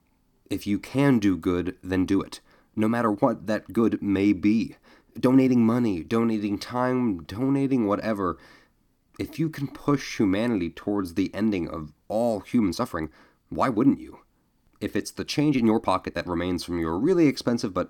If you can do good, then do it. No matter what that good may be, donating money, donating time, donating whatever, if you can push humanity towards the ending of all human suffering, why wouldn't you? If it's the change in your pocket that remains from your really expensive but